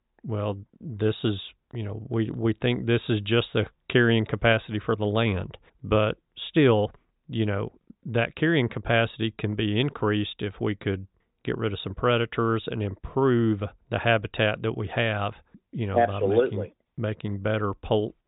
well, this is, you know, we we think this is just the carrying capacity for the land, but still, you know, that carrying capacity can be increased if we could get rid of some predators and improve the habitat that we have you know Absolutely. By making, making better pulp